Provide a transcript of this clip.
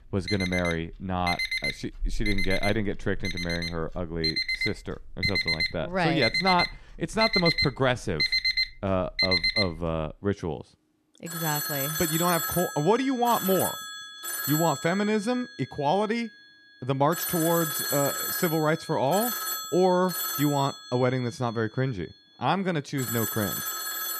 was going to marry not uh, she, she didn't get i didn't get tricked into marrying her ugly sister or something like that right so, yeah it's not it's not the most progressive uh, of of uh rituals exactly but you don't have co- what do you want more you want feminism equality the march towards uh, civil rights for all, or do you want a wedding that's not very cringy? I'm gonna choose no cringe.